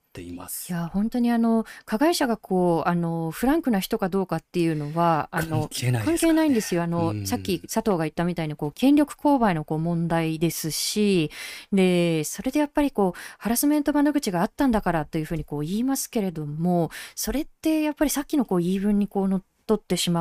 ていますいや本当にあの加害者がこうあのフランクな人かどうかっていうのは、あの関,係ないね、関係ないんですよ。あのうん、さっき佐藤が言ったみたいなこう権力勾配のこう問題ですしでそれでやっぱりこうハラスメント窓口があったんだからというふうにこう言いますけれどもそれってやっぱりさっきのこう言い分にこうのっとってし